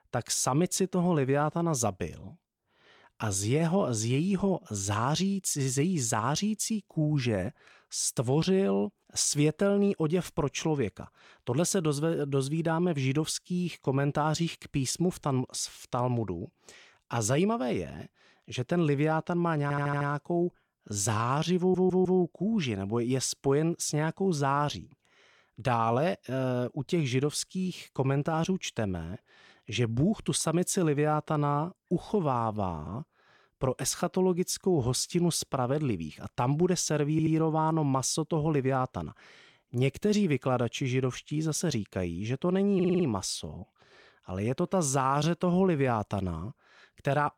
tak sami si toho Liviátana zabil a z, jeho, z, jejího zářící, z její zářící kůže stvořil světelný oděv pro člověka. Tohle se dozvídáme v židovských komentářích k písmu v Talmudu a zajímavé je, že ten Liviátan má nějakou zářivou kůži nebo je spojen s nějakou září. Dále e, u těch židovských komentářů čteme, že Bůh tu samici Liviátana uchovává pro eschatologickou hostinu spravedlivých a tam bude servírováno maso toho liviátana. Někteří vykladači židovští zase říkají, že to není maso, ale je to ta záře toho liviátana, která